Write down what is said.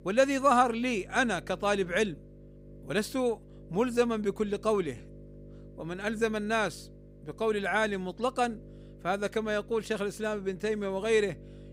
والذي ظهر لي أنا كطالب علم ولست ملزما بكل قوله ومن ألزم الناس بقول العالم مطلقاً فهذا كما يقول شيخ الاسلام ابن تيميه وغيره